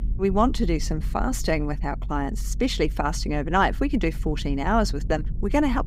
we want to do some fasting with our clients, especially fasting overnight. If we can do 14 hours with them, we're going to